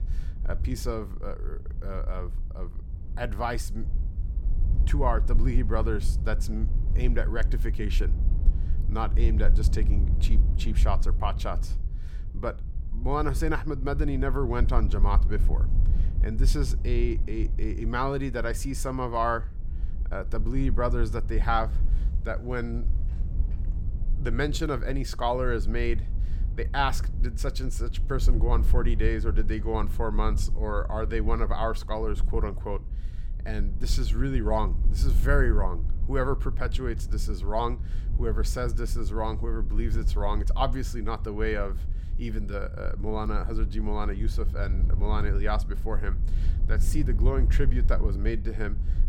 a piece of uh, uh, of of advice to our tablighi brothers that's aimed at rectification not aimed at just taking cheap cheap shots or pot shots but when Hussain ahmed madani never went on Jamaat before and this is a, a a malady that i see some of our uh, Tablihi brothers that they have that when the mention of any scholar is made. They ask, Did such and such person go on 40 days, or did they go on four months, or are they one of our scholars, quote unquote? And this is really wrong. This is very wrong. Whoever perpetuates this is wrong, whoever says this is wrong, whoever believes it's wrong, it's obviously not the way of even the uh, Mulana Hazratji Mulana Yusuf and Mulana Ilyas before him that see the glowing tribute that was made to him